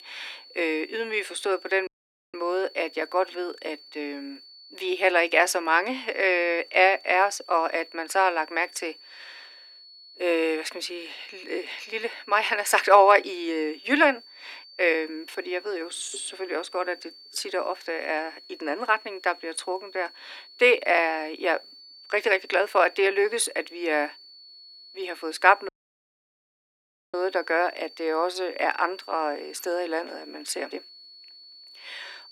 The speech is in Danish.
Øh, ydmyg forstået på den måde, at jeg godt ved, at øh, vi heller ikke er så mange af øh, os, og at man så har lagt mærke til, øh, hvad skal man sige, lille mig, han har sagt over i øh, Jylland, øh, fordi jeg ved jo selvfølgelig også godt, at det tit og ofte er i den anden retning, der bliver trukken der. Det er, jeg. Ja, rigtig, rigtig glad for, at det er lykkedes, at vi er, vi har fået skabt noget, der gør, at det også er andre steder i landet, at man ser det.